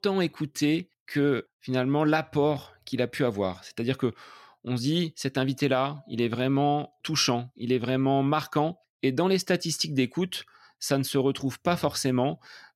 écouté que, finalement, l'apport qu'il a pu avoir. C'est-à-dire que, on se dit, cet invité-là, il est vraiment touchant, il est vraiment marquant. Et dans les statistiques d'écoute, ça ne se retrouve pas forcément.